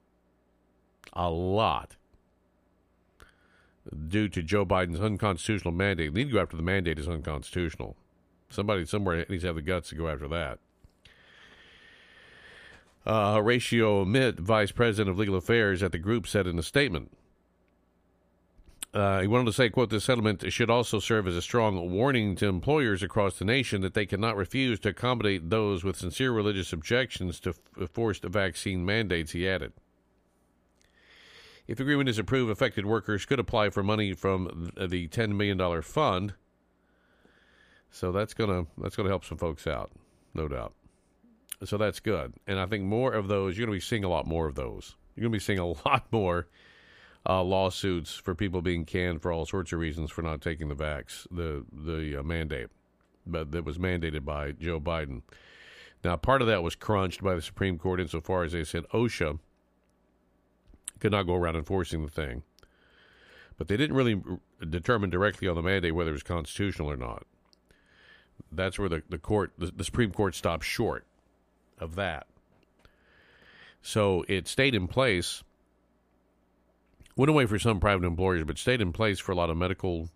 A lot. Due to Joe Biden's unconstitutional mandate, the need to go after the mandate is unconstitutional. Somebody somewhere needs to have the guts to go after that. Uh, Horatio Mitt, vice president of legal affairs at the group, said in a statement. Uh, he wanted to say, quote, this settlement should also serve as a strong warning to employers across the nation that they cannot refuse to accommodate those with sincere religious objections to forced vaccine mandates, he added. If agreement is approved, affected workers could apply for money from the ten million dollar fund. So that's gonna that's gonna help some folks out, no doubt. So that's good, and I think more of those you're gonna be seeing a lot more of those. You're gonna be seeing a lot more uh, lawsuits for people being canned for all sorts of reasons for not taking the vax, the the uh, mandate, but that was mandated by Joe Biden. Now part of that was crunched by the Supreme Court insofar as they said OSHA could not go around enforcing the thing but they didn't really r- determine directly on the mandate whether it was constitutional or not that's where the, the court the, the supreme court stopped short of that so it stayed in place went away for some private employers but stayed in place for a lot of medical